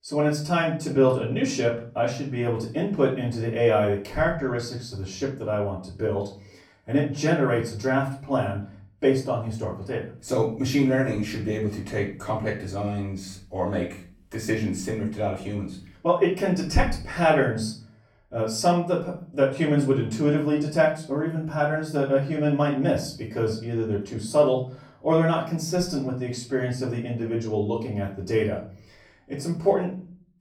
So, when it's time to build a new ship, I should be able to input into the AI the characteristics of the ship that I want to build, and it generates a draft plan based on historical data. So, machine learning should be able to take complex designs or make decisions similar to that of humans? Well, it can detect patterns, uh, some that, that humans would intuitively detect, or even patterns that a human might miss because either they're too subtle or they're not consistent with the experience of the individual looking at the data. It's important